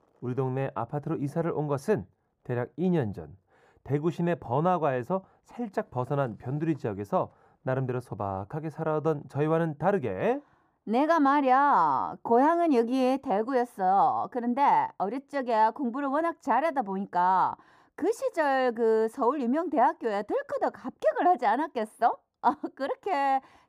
우리 동네 아파트로 이사를 온 것은 대략 2년 전 대구 시내 번화가에서 살짝 벗어난 변두리 지역에서 나름대로 소박하게 살아오던 저희와는 다르게 내가 말야 이 고향은 여기 대구였어 그런데 어릴 적에 공부를 워낙 잘하다 보니까 그 시절 그 서울 유명 대학교에 들크더 갑격을 하지 않았겠어 아, 그렇게